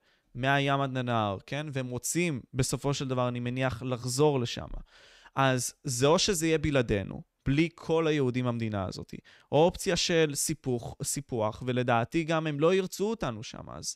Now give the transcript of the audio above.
מהים עד הנהר, כן? והם רוצים, בסופו של דבר, אני מניח, לחזור לשם, אז זה או שזה יהיה בלעדינו, בלי כל היהודים במדינה הזאת. או אופציה של סיפוח, סיפוח, ולדעתי גם הם לא ירצו אותנו שם, אז